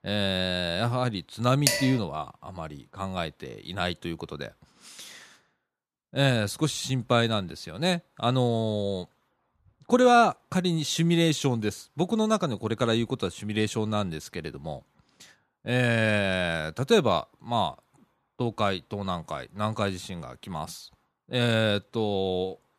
えー、やはり津波っていうのはあまり考えていないということで、えー、少し心配なんですよね。あのーこれは仮にシシミュレーションです僕の中でこれから言うことはシミュレーションなんですけれども、えー、例えば、まあ、東海、東南海、南海地震が来ます、えーっと